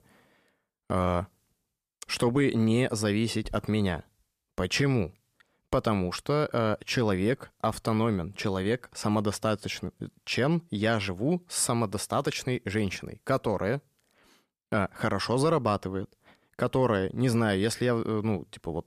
чтобы не зависеть от меня. Почему? Потому что человек автономен, человек самодостаточный. Чем я живу с самодостаточной женщиной, которая хорошо зарабатывает. Которая, не знаю, если я. Ну, типа,